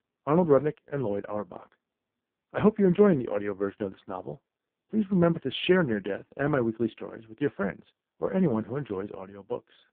Arnold Rudnick, and Lloyd Auerbach. I hope you're enjoying the audio version of this novel. Please remember to share Near Death and my weekly stories with your friends, or anyone who enjoys audiobooks.